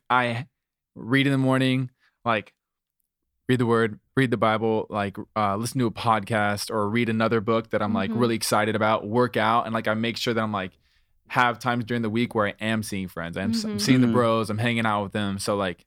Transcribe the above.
I read in the morning, like, read the word, read the Bible, like, uh, listen to a podcast or read another book that I'm mm-hmm. like really excited about, work out. And like, I make sure that I'm like, have times during the week where I am seeing friends, I'm, mm-hmm. I'm seeing mm-hmm. the bros, I'm hanging out with them. So, like,